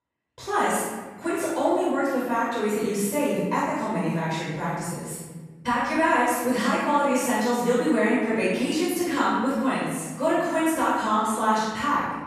Plus, Quince only works with factories that use safe and ethical manufacturing practices. Pack your bags with high-quality essentials you'll be wearing for vacations to come with Quince. Go to Quince.com/slash pack